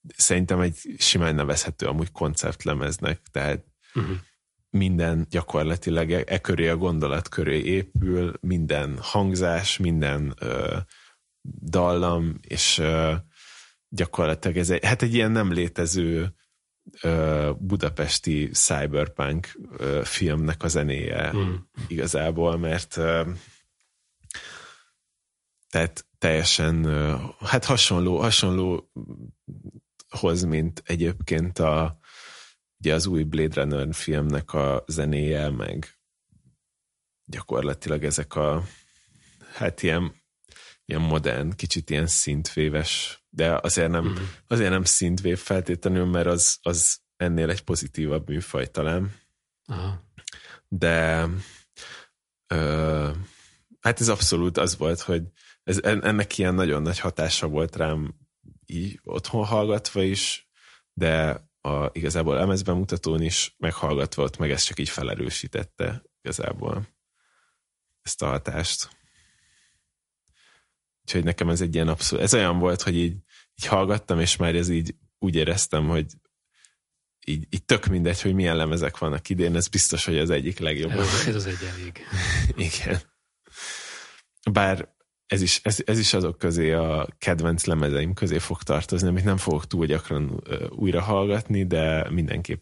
szerintem egy simán nevezhető amúgy lemeznek, tehát uh-huh. minden gyakorlatilag e-, e köré a gondolat köré épül, minden hangzás, minden ö, dallam, és ö, gyakorlatilag ez egy, hát egy ilyen nem létező Budapesti Cyberpunk filmnek a zenéje mm. igazából, mert tehát teljesen, hát hasonló, hasonló mint egyébként a ugye az új Blade Runner filmnek a zenéje, meg gyakorlatilag ezek a, hát ilyen, ilyen modern, kicsit ilyen szintvéves de azért nem, azért nem szintvév feltétlenül, mert az, az, ennél egy pozitívabb műfaj talán. Aha. De ö, hát ez abszolút az volt, hogy ez, ennek ilyen nagyon nagy hatása volt rám így otthon hallgatva is, de a, igazából MS mutatón is meghallgatva ott, meg ez csak így felerősítette igazából ezt a hatást. Úgyhogy nekem ez egy ilyen abszolút... Ez olyan volt, hogy így, így hallgattam, és már ez így úgy éreztem, hogy így, így tök mindegy, hogy milyen lemezek vannak idén, ez biztos, hogy az egyik legjobb. Ez, ez az egy elég. Igen. Bár ez is, ez, ez is azok közé a kedvenc lemezeim közé fog tartozni, amit nem fogok túl gyakran újra hallgatni, de